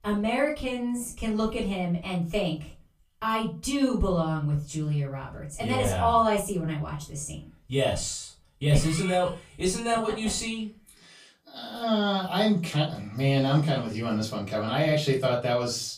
Americans can look at him and think, "I do belong with Julia Roberts," and yeah. that is all I see when I watch this scene. Yes, yes. Isn't that isn't that what you see? Uh, I'm kind, man. I'm kind of with you on this one, Kevin. I actually thought that was